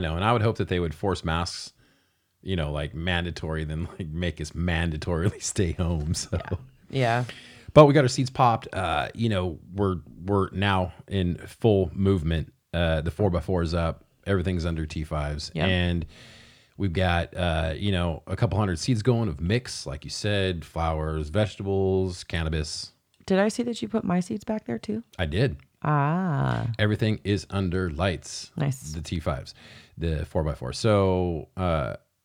know. And I would hope that they would force masks, you know, like mandatory, then like make us mandatorily stay home. So Yeah. yeah. But we got our seeds popped. Uh, you know, we're we're now in full movement. Uh the four by four is up, everything's under T fives. Yeah. And We've got, uh, you know, a couple hundred seeds going of mix, like you said, flowers, vegetables, cannabis. Did I see that you put my seeds back there too? I did. Ah. Everything is under lights. Nice. The T5s, the four x four. So